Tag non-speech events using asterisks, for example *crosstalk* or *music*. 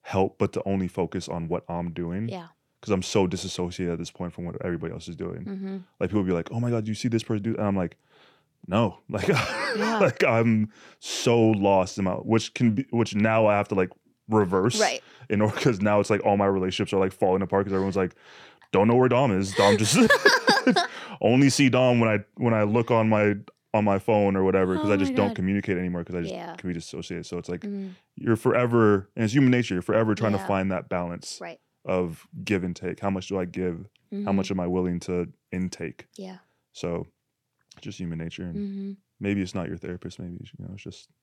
help but to only focus on what I'm doing. Yeah. Cause I'm so disassociated at this point from what everybody else is doing. Mm-hmm. Like people be like, Oh my god, do you see this person do and I'm like no, like, yeah. like I'm so lost in my, Which can, be, which now I have to like reverse, right? In order because now it's like all my relationships are like falling apart because everyone's like, don't know where Dom is. Dom just *laughs* *laughs* only see Dom when I when I look on my on my phone or whatever because oh I just God. don't communicate anymore because I just yeah. can be dissociated. So it's like mm-hmm. you're forever, and it's human nature. You're forever trying yeah. to find that balance right. of give and take. How much do I give? Mm-hmm. How much am I willing to intake? Yeah. So. Just human nature, and mm-hmm. maybe it's not your therapist. Maybe you know it's just